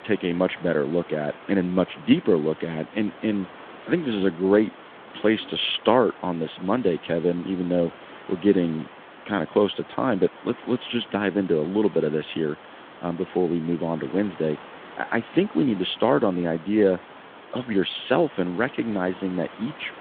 take a much better look at and a much deeper look at and and i think this is a great place to start on this monday kevin even though we're getting Kind of close to time, but let's let's just dive into a little bit of this here um, before we move on to Wednesday. I think we need to start on the idea of yourself and recognizing that each